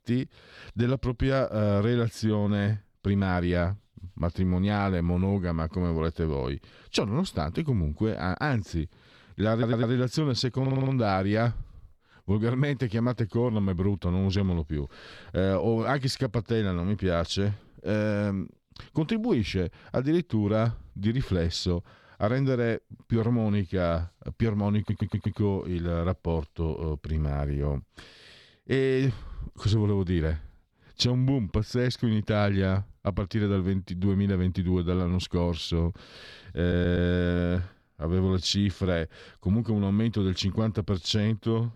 della propria eh, relazione primaria matrimoniale monogama come volete voi ciò nonostante comunque an- anzi la relazione secondaria volgarmente chiamata corno ma è brutto non usiamolo più eh, o anche scappatella non mi piace eh, contribuisce addirittura di riflesso a rendere più armonica più armonico il rapporto primario. E cosa volevo dire? C'è un boom pazzesco in Italia a partire dal 2022 dall'anno scorso. Eh, avevo le cifre, comunque un aumento del 50%,